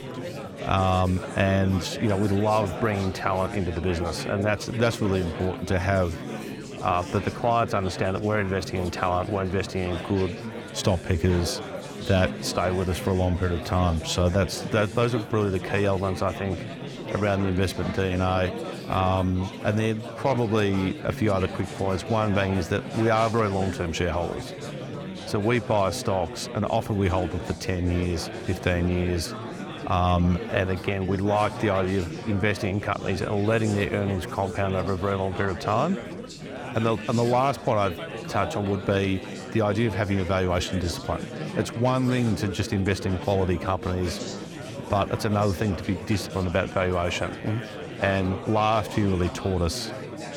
Um, and, you know, we love bringing talent into the business. And that's that's really important to have uh, that the clients understand that we're investing in talent, we're investing in good stock pickers that stay with us for a long period of time. So, that's that, those are really the key elements, I think, around the investment in DNA. Um, and then, probably a few other quick points. One being is that we are very long term shareholders. So, we buy stocks and often we hold them for 10 years, 15 years. Um, and again, we like the idea of investing in companies and letting their earnings compound over a very long period of time. And the, and the last point I'd touch on would be the idea of having a valuation discipline. It's one thing to just invest in quality companies, but it's another thing to be disciplined about valuation. Mm-hmm. And last year really taught us